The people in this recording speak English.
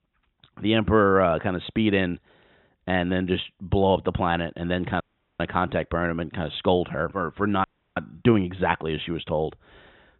the Emperor uh, kind of speed in. And then just blow up the planet and then kind of contact Burnham and kind of scold her for, for not doing exactly as she was told.